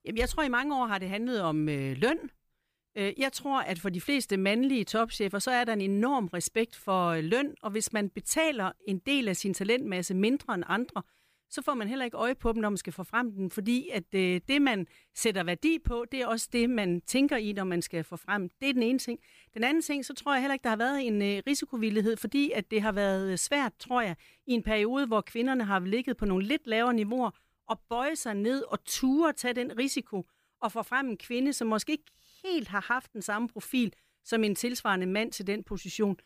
Jamen Jeg tror, at i mange år har det handlet om løn. Jeg tror, at for de fleste mandlige topchefer, så er der en enorm respekt for løn, og hvis man betaler en del af sin talentmasse mindre end andre, så får man heller ikke øje på dem, når man skal få frem den, fordi at det, man sætter værdi på, det er også det, man tænker i, når man skal få frem. Det er den ene ting. Den anden ting, så tror jeg heller ikke, der har været en risikovillighed, fordi at det har været svært, tror jeg, i en periode, hvor kvinderne har ligget på nogle lidt lavere niveauer, og bøje sig ned og ture at tage den risiko, og få frem en kvinde, som måske ikke helt har haft den samme profil, som en tilsvarende mand til den position.